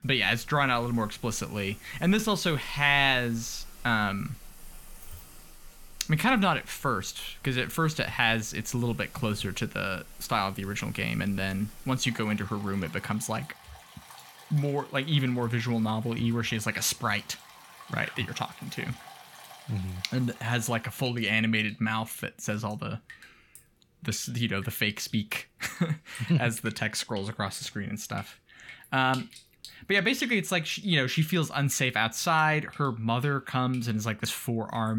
but yeah it's drawn out a little more explicitly and this also has um i mean kind of not at first because at first it has it's a little bit closer to the style of the original game and then once you go into her room it becomes like more like even more visual novel E where she has like a sprite right oh. that you're talking to Mm-hmm. and has like a fully animated mouth that says all the this you know the fake speak as the text scrolls across the screen and stuff um but yeah basically it's like she, you know she feels unsafe outside her mother comes and is like this